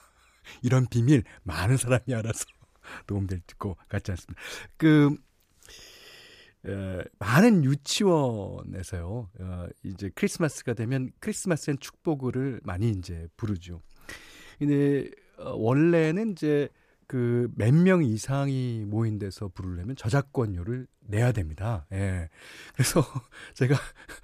이런 비밀 많은 사람이 알아서 도움될 것 같지 않습니다 그, 에, 많은 유치원에서요, 어, 이제 크리스마스가 되면 크리스마스에는 축복을 많이 이제 부르죠. 근데 그런데 원래는 이제 그몇명 이상이 모인 데서 부르려면 저작권료를 내야 됩니다. 예. 그래서 제가